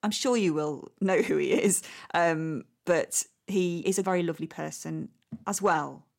I'm sure you will know who he is, um, but he is a very lovely person as well